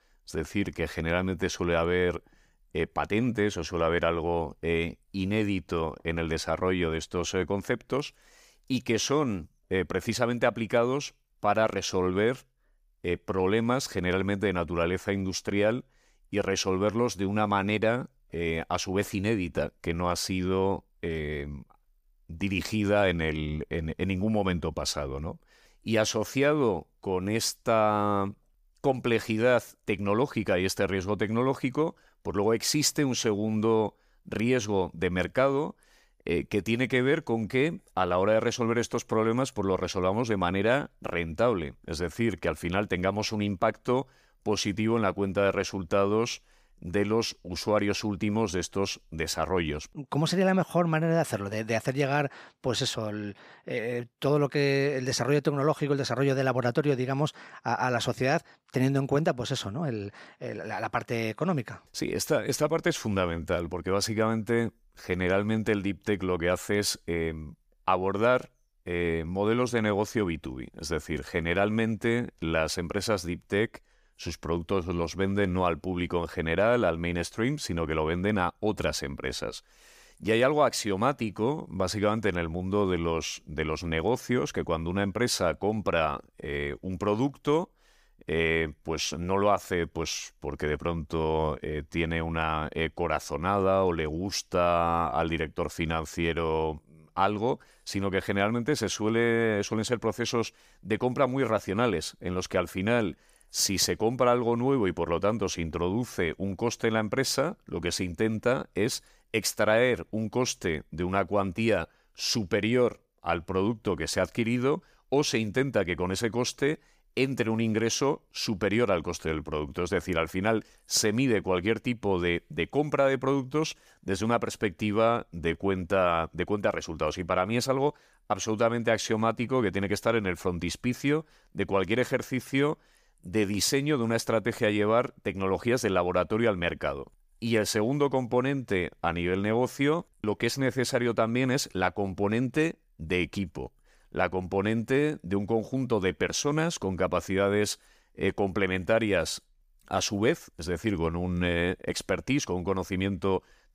es decir, que generalmente suele haber eh, patentes o suele haber algo eh, inédito en el desarrollo de estos eh, conceptos, y que son eh, precisamente aplicados para resolver eh, problemas generalmente de naturaleza industrial y resolverlos de una manera eh, a su vez inédita que no ha sido eh, dirigida en, el, en, en ningún momento pasado ¿no? y asociado con esta complejidad tecnológica y este riesgo tecnológico por pues luego existe un segundo riesgo de mercado eh, que tiene que ver con que a la hora de resolver estos problemas pues lo resolvamos de manera rentable es decir que al final tengamos un impacto positivo en la cuenta de resultados, de los usuarios últimos de estos desarrollos. ¿Cómo sería la mejor manera de hacerlo? De, de hacer llegar pues eso, el, eh, todo lo que. el desarrollo tecnológico, el desarrollo de laboratorio, digamos, a, a la sociedad, teniendo en cuenta, pues eso, ¿no? El, el, la, la parte económica. Sí, esta, esta parte es fundamental, porque básicamente, generalmente, el Deep Tech lo que hace es eh, abordar eh, modelos de negocio B2B. Es decir, generalmente, las empresas Deep Tech. Sus productos los venden no al público en general, al mainstream, sino que lo venden a otras empresas. Y hay algo axiomático, básicamente, en el mundo de los. de los negocios, que cuando una empresa compra eh, un producto, eh, pues no lo hace, pues. porque de pronto eh, tiene una eh, corazonada. o le gusta al director financiero algo. sino que generalmente se suele. suelen ser procesos de compra muy racionales, en los que al final. Si se compra algo nuevo y por lo tanto se introduce un coste en la empresa, lo que se intenta es extraer un coste de una cuantía superior al producto que se ha adquirido o se intenta que con ese coste entre un ingreso superior al coste del producto. Es decir, al final se mide cualquier tipo de, de compra de productos desde una perspectiva de cuenta de cuenta resultados. Y para mí es algo absolutamente axiomático que tiene que estar en el frontispicio de cualquier ejercicio de diseño de una estrategia a llevar tecnologías del laboratorio al mercado. Y el segundo componente a nivel negocio, lo que es necesario también es la componente de equipo, la componente de un conjunto de personas con capacidades eh, complementarias a su vez, es decir, con un eh, expertise, con un conocimiento